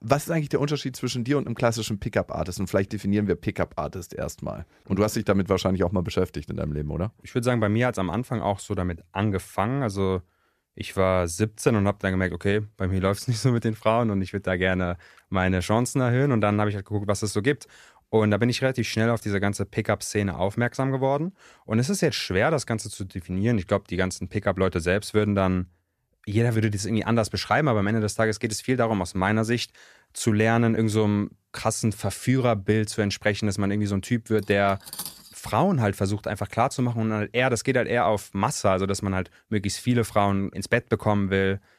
Was ist eigentlich der Unterschied zwischen dir und einem klassischen Pickup-Artist? Und vielleicht definieren wir Pickup-Artist erstmal. Und du hast dich damit wahrscheinlich auch mal beschäftigt in deinem Leben, oder? Ich würde sagen, bei mir hat es am Anfang auch so damit angefangen. Also ich war 17 und habe dann gemerkt, okay, bei mir läuft es nicht so mit den Frauen und ich würde da gerne meine Chancen erhöhen. Und dann habe ich halt geguckt, was es so gibt. Und da bin ich relativ schnell auf diese ganze Pickup-Szene aufmerksam geworden. Und es ist jetzt schwer, das Ganze zu definieren. Ich glaube, die ganzen Pickup-Leute selbst würden dann, jeder würde das irgendwie anders beschreiben, aber am Ende des Tages geht es viel darum, aus meiner Sicht zu lernen, irgendeinem so krassen Verführerbild zu entsprechen, dass man irgendwie so ein Typ wird, der Frauen halt versucht, einfach klarzumachen und eher, das geht halt eher auf Masse, also dass man halt möglichst viele Frauen ins Bett bekommen will,